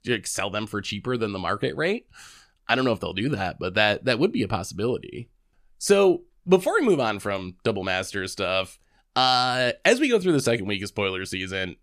like, sell them for cheaper than the market rate. I don't know if they'll do that, but that that would be a possibility. So before we move on from Double Master stuff, uh as we go through the second week of spoiler season,